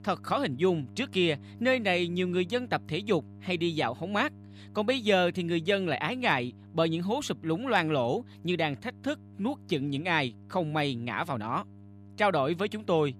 thật khó hình dung trước kia nơi này nhiều người dân tập thể dục hay đi dạo hóng mát. Còn bây giờ thì người dân lại ái ngại bởi những hố sụp lúng loang lỗ như đang thách thức nuốt chừng những ai không may ngã vào nó. Trao đổi với chúng tôi,